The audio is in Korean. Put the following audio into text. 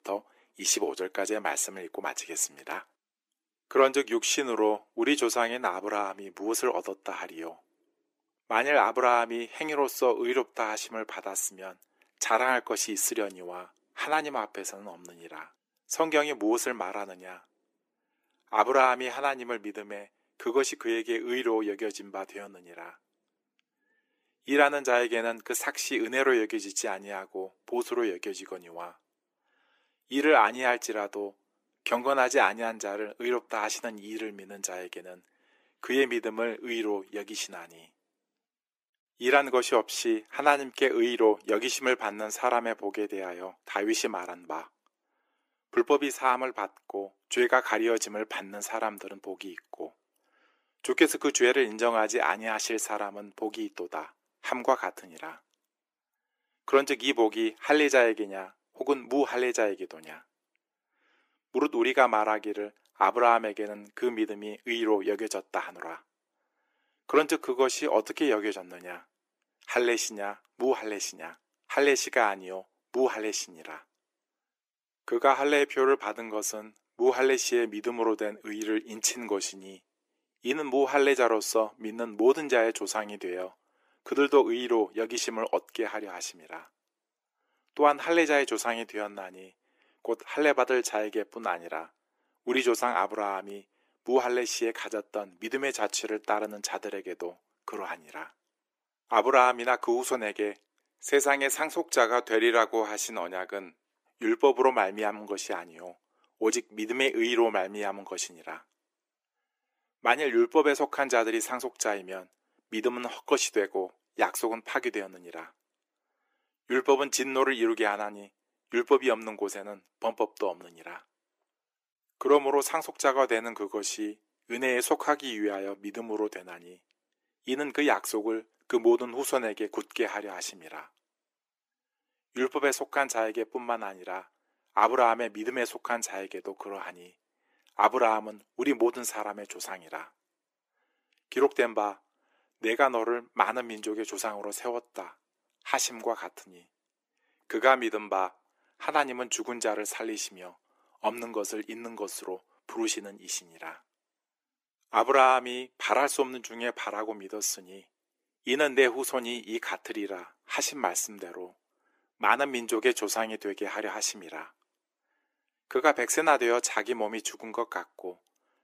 25절까지의 말씀을 읽고 마치겠습니다. 그런즉 육신으로 우리 조상인 아브라함이 무엇을 얻었다 하리요. 만일 아브라함이 행위로서 의롭다 하심을 받았으면 자랑할 것이 있으려니와 하나님 앞에서는 없느니라. 성경이 무엇을 말하느냐. 아브라함이 하나님을 믿음에 그것이 그에게 의로 여겨진 바 되었느니라. 일하는 자에게는 그 삭시 은혜로 여겨지지 아니하고 보수로 여겨지거니와 일을 아니할지라도 경건하지 아니한 자를 의롭다 하시는 이를 믿는 자에게는 그의 믿음을 의로 여기시나니 이란 것이 없이 하나님께 의로 여기심을 받는 사람의 복에 대하여 다윗이 말한 바 불법이 사함을 받고 죄가 가려짐을 받는 사람들은 복이 있고 주께서 그 죄를 인정하지 아니하실 사람은 복이 있도다 함과 같으니라 그런즉 이 복이 할리자에게냐 혹은 무 할례자에게도냐?무릇 우리가 말하기를 아브라함에게는 그 믿음이 의로 여겨졌다 하노라.그런즉 그것이 어떻게 여겨졌느냐?할례시냐? 무 할례시냐?할례시가 아니요 무할례시니라.그가 할례의 표를 받은 것은 무할례시의 믿음으로 된 의의를 인친 것이니,이는 무할례자로서 믿는 모든 자의 조상이 되어 그들도 의의로 여기심을 얻게 하려 하심이라. 또한 할례자의 조상이 되었나니, 곧 할례받을 자에게뿐 아니라 우리 조상 아브라함이 무할례시에 가졌던 믿음의 자취를 따르는 자들에게도 그러하니라. 아브라함이나 그 후손에게 세상의 상속자가 되리라고 하신 언약은 율법으로 말미암은 것이 아니요. 오직 믿음의 의로 말미암은 것이니라. 만일 율법에 속한 자들이 상속자이면 믿음은 헛것이 되고 약속은 파괴되었느니라. 율법은 진노를 이루게 하나니, 율법이 없는 곳에는 범법도 없느니라. 그러므로 상속자가 되는 그것이 은혜에 속하기 위하여 믿음으로 되나니, 이는 그 약속을 그 모든 후손에게 굳게 하려 하심이라. 율법에 속한 자에게 뿐만 아니라 아브라함의 믿음에 속한 자에게도 그러하니, 아브라함은 우리 모든 사람의 조상이라. 기록된 바 내가 너를 많은 민족의 조상으로 세웠다. 하심과 같으니 그가 믿은바 하나님은 죽은 자를 살리시며 없는 것을 있는 것으로 부르시는 이신이라 아브라함이 바랄 수 없는 중에 바라고 믿었으니 이는 내 후손이 이 같으리라 하신 말씀대로 많은 민족의 조상이 되게 하려 하심이라 그가 백세나 되어 자기 몸이 죽은 것 같고